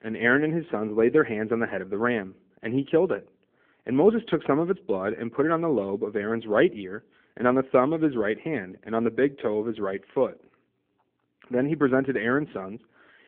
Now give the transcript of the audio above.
and Aaron and his sons laid their hands on the head of the ram, and he killed it. And Moses took some of its blood, and put it on the lobe of Aaron's right ear, and on the thumb of his right hand, and on the big toe of his right foot. Then he presented Aaron's sons,